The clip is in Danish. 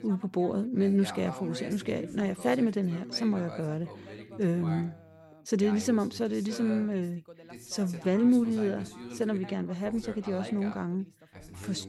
ude på bordet, men nu skal jeg fokusere, nu skal jeg, når jeg er færdig med den her, så må jeg gøre det. Øhm, så det er ligesom, om, så, det er ligesom øh, så valgmuligheder selvom vi gerne vil have dem så kan de også nogle gange